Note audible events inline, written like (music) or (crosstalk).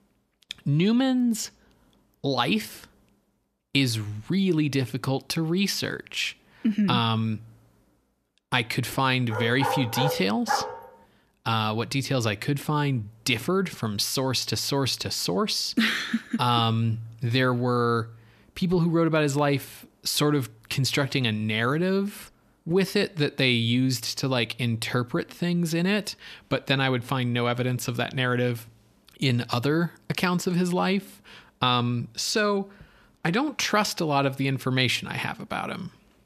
Newman's life is really difficult to research. Mm-hmm. Um, I could find very few details. Uh, what details I could find differed from source to source to source. (laughs) um, there were people who wrote about his life sort of constructing a narrative with it that they used to like interpret things in it, but then I would find no evidence of that narrative in other accounts of his life. Um, so I don't trust a lot of the information I have about him.